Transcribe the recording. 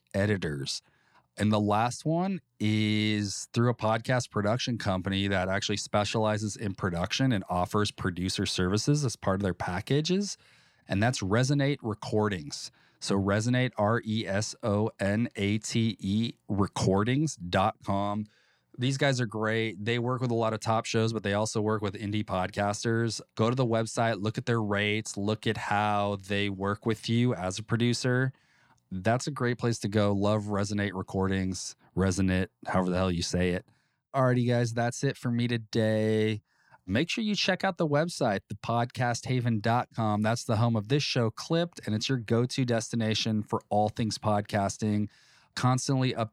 editors and the last one is through a podcast production company that actually specializes in production and offers producer services as part of their packages. And that's Resonate Recordings. So, Resonate, R E S O N A T E, recordings.com. These guys are great. They work with a lot of top shows, but they also work with indie podcasters. Go to the website, look at their rates, look at how they work with you as a producer. That's a great place to go. Love Resonate Recordings. Resonant, however the hell you say it. Alrighty, guys, that's it for me today. Make sure you check out the website, thepodcasthaven.com. That's the home of this show, Clipped, and it's your go-to destination for all things podcasting. Constantly